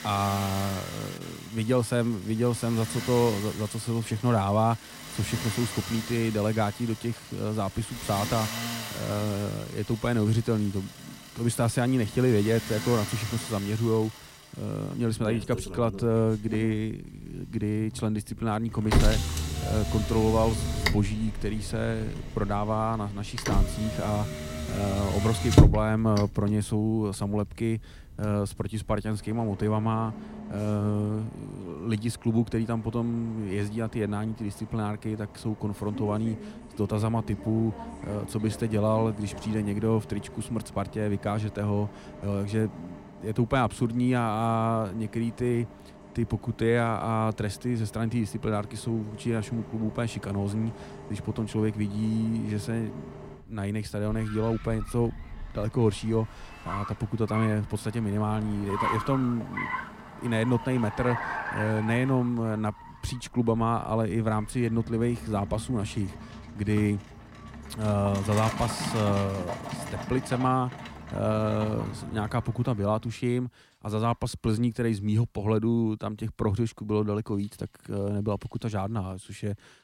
a viděl jsem, viděl jsem za, co, to, za, za co se to všechno dává, co všechno jsou schopní ty delegáti do těch zápisů psát a je to úplně neuvěřitelný. To, to byste asi ani nechtěli vědět, jako na co všechno se zaměřují. Měli jsme tady teďka příklad, kdy, kdy člen disciplinární komise kontroloval zboží, který se prodává na našich stáncích a obrovský problém pro ně jsou samolepky s protispartianskýma motivama. Lidi z klubu, který tam potom jezdí na ty jednání, ty disciplinárky, tak jsou konfrontovaní s dotazama typu, co byste dělal, když přijde někdo v tričku smrt Spartě, vykážete ho. Takže je to úplně absurdní a některý ty ty pokuty a tresty ze strany disciplinárky jsou vůči našemu klubu úplně šikanózní, když potom člověk vidí, že se na jiných stadionech dělá úplně něco daleko horšího a ta pokuta tam je v podstatě minimální. Je v tom i nejednotný metr, nejenom napříč klubama, ale i v rámci jednotlivých zápasů našich, kdy za zápas s Teplicema E, nějaká pokuta byla, tuším, a za zápas Plzní, který z mýho pohledu tam těch prohřešků bylo daleko jít, tak e, nebyla pokuta žádná, což je